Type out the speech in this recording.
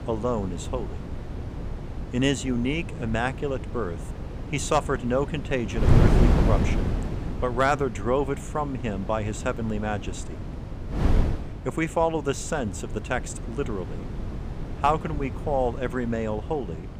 alone is holy. In his unique, immaculate birth, he suffered no contagion of earthly corruption, but rather drove it from him by his heavenly majesty. If we follow the sense of the text literally, how can we call every male holy,